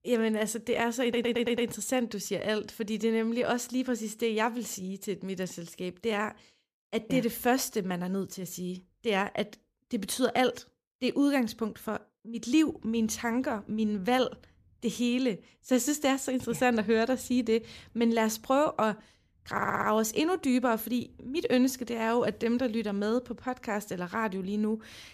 jamen altså det er så interessant du siger alt, fordi det er nemlig også lige præcis det jeg vil sige til et middagsselskab det er at det ja. er det første man er nødt til at sige, det er at det betyder alt det er udgangspunkt for mit liv, mine tanker, mine valg det hele. Så jeg synes, det er så interessant ja. at høre dig sige det. Men lad os prøve at grave os endnu dybere, fordi mit ønske, det er jo, at dem, der lytter med på podcast eller radio lige nu,